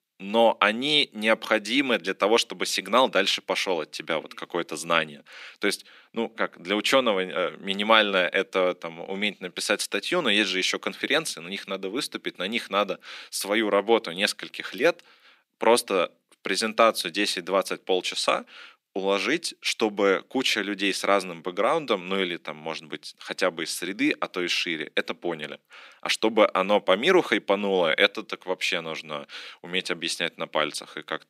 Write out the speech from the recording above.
но они необходимы для того, чтобы сигнал дальше пошел от тебя, вот какое-то знание. То есть, ну, как для ученого минимально это там, уметь написать статью, но есть же еще конференции, на них надо выступить, на них надо свою работу нескольких лет просто в презентацию 10-20 полчаса уложить, чтобы куча людей с разным бэкграундом, ну или там, может быть, хотя бы из среды, а то и шире, это поняли. А чтобы оно по миру хайпануло, это так вообще нужно уметь объяснять на пальцах. И как